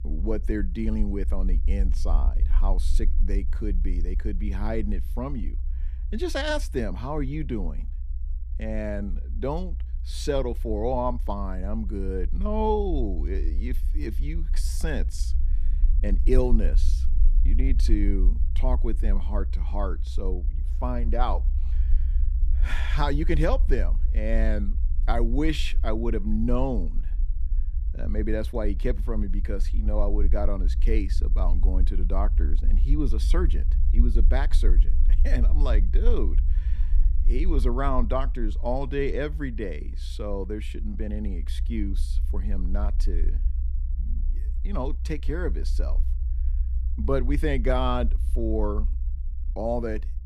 what they're dealing with on the inside, how sick they could be, they could be hiding it from you. And just ask them, how are you doing? And don't settle for oh I'm fine, I'm good. No, if if you sense an illness, you need to talk with them heart to heart so you find out how you can help them. And I wish I would have known. Uh, maybe that's why he kept it from me because he know I would have got on his case about going to the doctors and he was a surgeon. He was a back surgeon. And I'm like, dude, he was around doctors all day every day, so there shouldn't been any excuse for him not to you know, take care of himself. But we thank God for all that